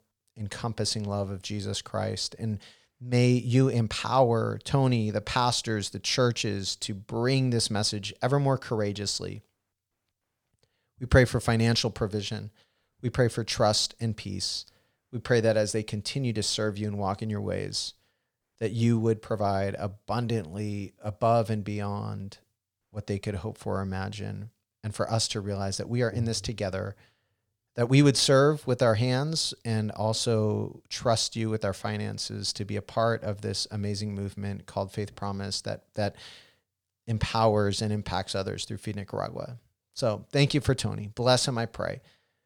encompassing love of Jesus Christ and may you empower Tony the pastors the churches to bring this message ever more courageously. We pray for financial provision. We pray for trust and peace. We pray that as they continue to serve you and walk in your ways, that you would provide abundantly above and beyond what they could hope for or imagine, and for us to realize that we are in this together, that we would serve with our hands and also trust you with our finances to be a part of this amazing movement called Faith Promise that, that empowers and impacts others through Feed Nicaragua. So thank you for Tony. Bless him, I pray.